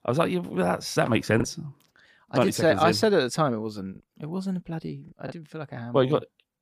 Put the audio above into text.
i was like yeah, that that makes sense i, did say, I said at the time it wasn't it wasn't a bloody i didn't feel like a